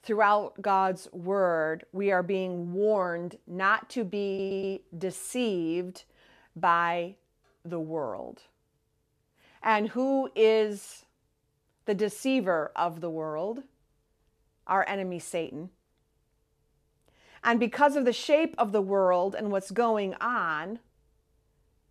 throughout God's word, we are being warned not to be deceived by the world. And who is the deceiver of the world? Our enemy, Satan. And because of the shape of the world and what's going on,